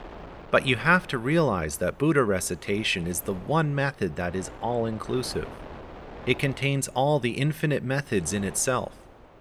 But you have to realize that Buddha recitation is the one method that is all inclusive. It contains all the infinite methods in itself.